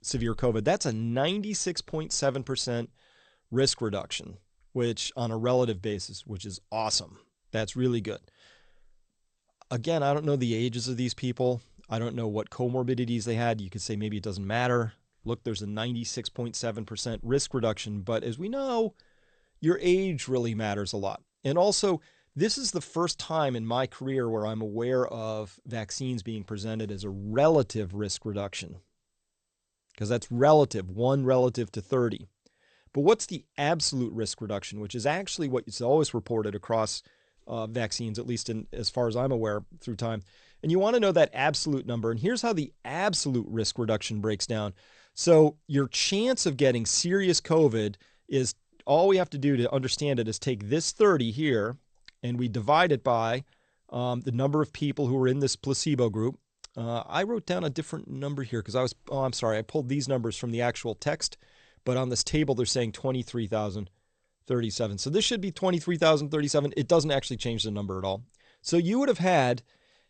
severe COVID. That's a 96.7%. Risk reduction, which on a relative basis, which is awesome. That's really good. Again, I don't know the ages of these people. I don't know what comorbidities they had. You could say maybe it doesn't matter. Look, there's a 96.7% risk reduction. But as we know, your age really matters a lot. And also, this is the first time in my career where I'm aware of vaccines being presented as a relative risk reduction, because that's relative, one relative to 30. But what's the absolute risk reduction, which is actually what is always reported across uh, vaccines, at least in, as far as I'm aware through time? And you want to know that absolute number. And here's how the absolute risk reduction breaks down. So, your chance of getting serious COVID is all we have to do to understand it is take this 30 here and we divide it by um, the number of people who are in this placebo group. Uh, I wrote down a different number here because I was, oh, I'm sorry, I pulled these numbers from the actual text. But on this table, they're saying 23,037. So this should be 23,037. It doesn't actually change the number at all. So you would have had,